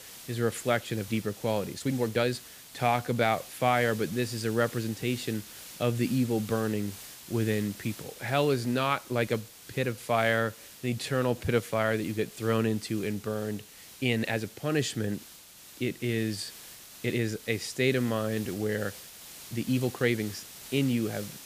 is a reflection of deeper qualities. Swedenborg does talk about fire, but this is a representation of the evil burning within people. Hell is not like a pit of fire, an eternal pit of fire that you get thrown into and burned in as a punishment. It is, it is a state of mind where the evil cravings in you have